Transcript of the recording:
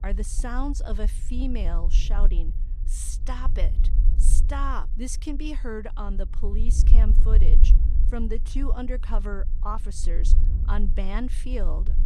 are the sounds of a female shouting, Stop it! Stop! This can be heard on the police cam footage from the two undercover officers on Banfield Field